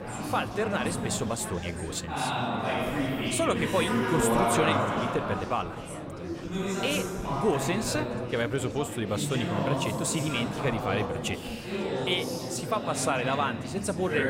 fa alternare spesso bastoni a Gosens solo che poi in costruzione l'Inter perde palla e Gosens che aveva preso posto di bastoni come braccetto si dimentica di fare il braccetto e si fa passare davanti senza porre